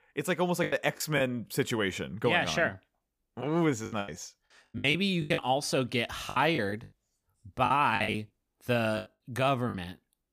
it's like almost like an X-Men situation going on. Yeah, sure. On. Ooh, this is nice. Maybe you can also get hired by the government